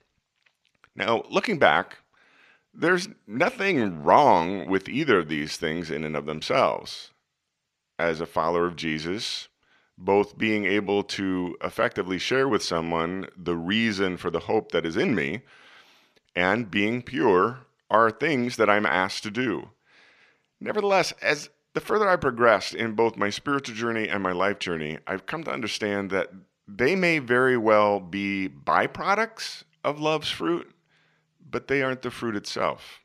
Now, looking back, there's nothing wrong with either of these things in and of themselves. As a follower of Jesus, both being able to effectively share with someone the reason for the hope that is in me and being pure are things that I'm asked to do. Nevertheless, as the further I progressed in both my spiritual journey and my life journey, I've come to understand that they may very well be byproducts of love's fruit. But they aren't the fruit itself.